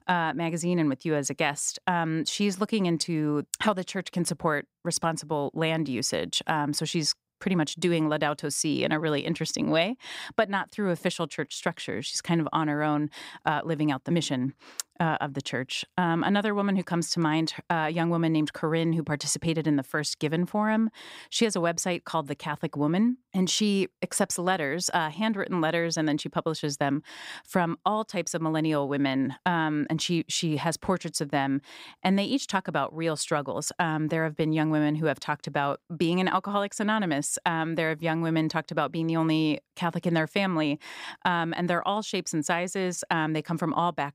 uh, magazine and with you as a guest um, she's looking into how the church can support responsible land usage um, so she's Pretty much doing laudato si in a really interesting way, but not through official church structures. She's kind of on her own, uh, living out the mission. Uh, of the church, um, another woman who comes to mind—a uh, young woman named Corinne—who participated in the first Given Forum. She has a website called The Catholic Woman, and she accepts letters, uh, handwritten letters, and then she publishes them from all types of millennial women. Um, and she she has portraits of them, and they each talk about real struggles. Um, there have been young women who have talked about being an Alcoholics Anonymous. Um, there have young women talked about being the only. Catholic in their family, um, and they're all shapes and sizes. Um, they come from all